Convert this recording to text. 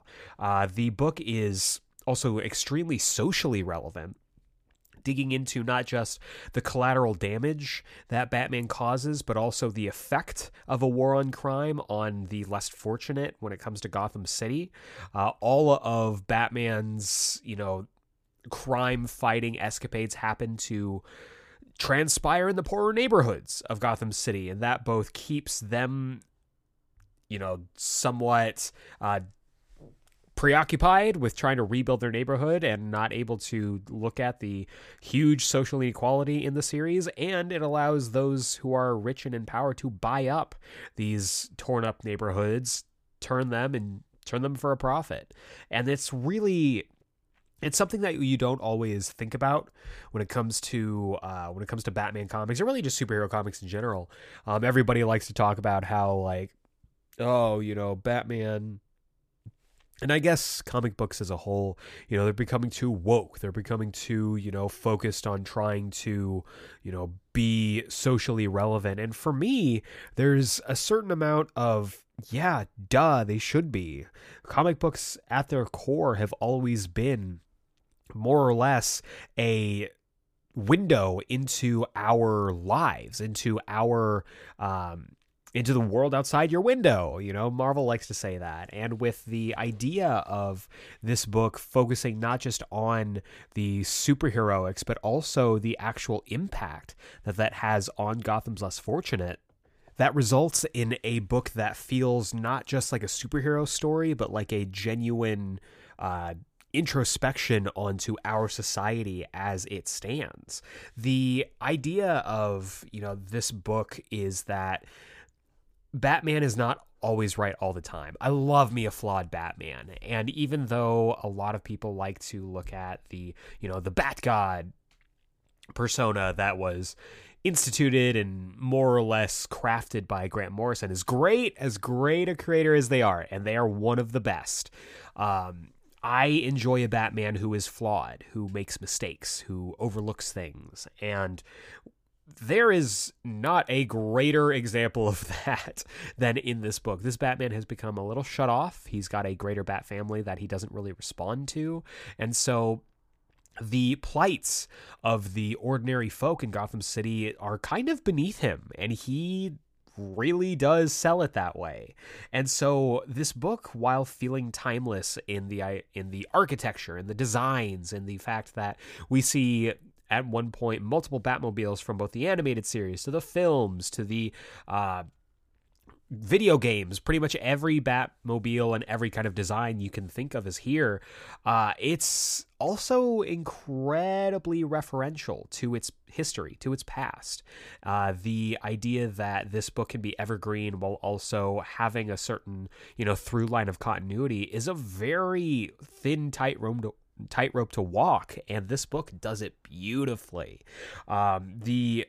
Uh, the book is also extremely socially relevant digging into not just the collateral damage that batman causes but also the effect of a war on crime on the less fortunate when it comes to gotham city uh, all of batman's you know crime fighting escapades happen to transpire in the poorer neighborhoods of gotham city and that both keeps them you know somewhat uh preoccupied with trying to rebuild their neighborhood and not able to look at the huge social inequality in the series and it allows those who are rich and in power to buy up these torn up neighborhoods turn them and turn them for a profit and it's really it's something that you don't always think about when it comes to uh, when it comes to batman comics or really just superhero comics in general um, everybody likes to talk about how like oh you know batman and I guess comic books as a whole, you know, they're becoming too woke. They're becoming too, you know, focused on trying to, you know, be socially relevant. And for me, there's a certain amount of, yeah, duh, they should be. Comic books at their core have always been more or less a window into our lives, into our, um, into the world outside your window. You know, Marvel likes to say that. And with the idea of this book focusing not just on the superheroics, but also the actual impact that that has on Gotham's Less Fortunate, that results in a book that feels not just like a superhero story, but like a genuine uh, introspection onto our society as it stands. The idea of, you know, this book is that. Batman is not always right all the time. I love me a flawed Batman. And even though a lot of people like to look at the, you know, the Bat God persona that was instituted and more or less crafted by Grant Morrison, as great, as great a creator as they are, and they are one of the best, um, I enjoy a Batman who is flawed, who makes mistakes, who overlooks things. And there is not a greater example of that than in this book. This Batman has become a little shut off. He's got a greater bat family that he doesn't really respond to. And so the plights of the ordinary folk in Gotham City are kind of beneath him and he really does sell it that way. And so this book while feeling timeless in the in the architecture and the designs and the fact that we see at one point, multiple Batmobiles from both the animated series to the films to the uh, video games, pretty much every Batmobile and every kind of design you can think of is here. Uh, it's also incredibly referential to its history, to its past. Uh, the idea that this book can be evergreen while also having a certain, you know, through line of continuity is a very thin, tight room to tightrope to walk and this book does it beautifully um, the